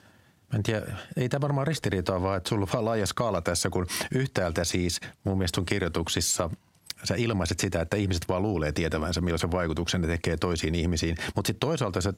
en tiedä, ei tämä varmaan ristiriitaa, vaan että sulla on laaja skaala tässä, kun yhtäältä siis mun mielestä on kirjoituksissa – sä ilmaiset sitä, että ihmiset vaan luulee tietävänsä, millaisen vaikutuksen ne tekee toisiin ihmisiin. Mutta sitten toisaalta sä